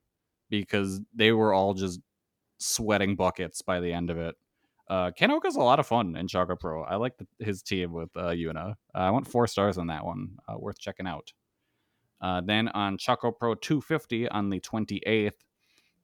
because they were all just sweating buckets by the end of it. Uh, Kenoka's a lot of fun in Chaco Pro. I like his team with uh, Yuna. Uh, I want four stars on that one. Uh, worth checking out. Uh, then on Chaco Pro 250 on the 28th,